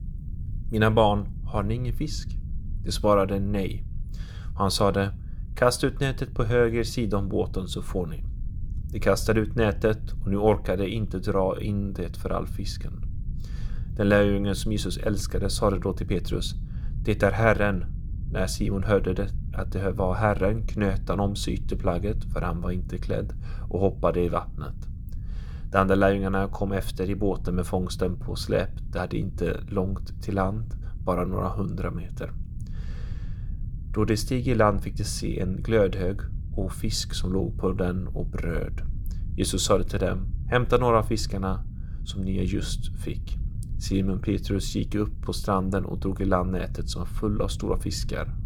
Mina barn, har ni ingen fisk? De svarade nej. Han sade Kasta ut nätet på höger sida båten så får ni. De kastade ut nätet och nu orkade inte dra in det för all fisken. Den lärjunge som Jesus älskade sa då till Petrus Det är Herren när Simon hörde det, att det var Herren knöt han om sig för han var inte klädd, och hoppade i vattnet. De andra lärjungarna kom efter i båten med fångsten på släp. där det inte långt till land, bara några hundra meter. Då de steg i land fick de se en glödhög och fisk som låg på den och bröd. Jesus sade till dem, hämta några av fiskarna som ni just fick. Simon Petrus gick upp på stranden och drog i land nätet som var fullt av stora fiskar,